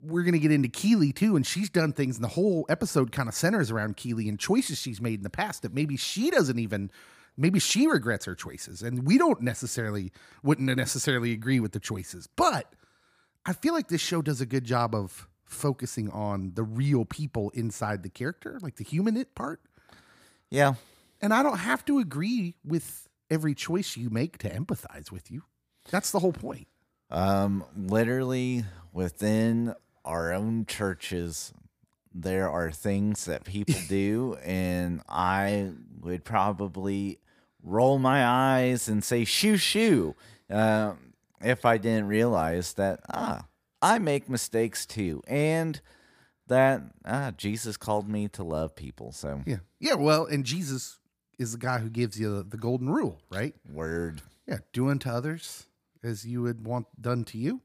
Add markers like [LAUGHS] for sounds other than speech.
we're going to get into Keely too, and she's done things, and the whole episode kind of centers around Keely and choices she's made in the past that maybe she doesn't even, maybe she regrets her choices, and we don't necessarily, wouldn't necessarily agree with the choices. But I feel like this show does a good job of focusing on the real people inside the character, like the human it part. Yeah. And I don't have to agree with. Every choice you make to empathize with you—that's the whole point. Um, literally, within our own churches, there are things that people [LAUGHS] do, and I would probably roll my eyes and say "shoo, shoo" uh, if I didn't realize that ah, I make mistakes too, and that ah, Jesus called me to love people. So yeah, yeah. Well, and Jesus. Is the guy who gives you the golden rule, right? Word. Yeah, doing to others as you would want done to you.